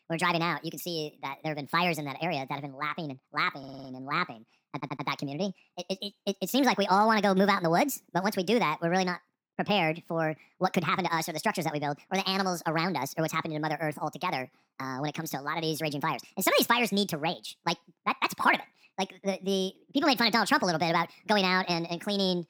We're driving out, you can see that there have been fires in that area that have been lapping and lapping and lapping at that community. It, it it it it seems like we all want to go move out in the woods. But once we do that, we're really not prepared for what could happen to us or the structures that we build or the animals around us or what's happening to Mother Earth altogether uh, when it comes to a lot of these raging fires. And some of these fires need to rage. Like that that's part of it. Like the the people made fun of Donald Trump a little bit about going out and, and cleaning